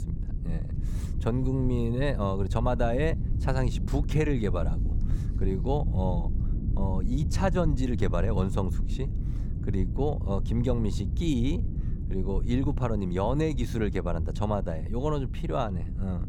예, 전국민의 어그리 저마다의 차상희 씨 부케를 개발하고, 그리고 어어 이차전지를 어, 개발해 원성숙 씨. 그리고 어, 김경민 씨끼 그리고 1985님 연애 기술을 개발한다 저마다에 요거는 좀 필요하네 어.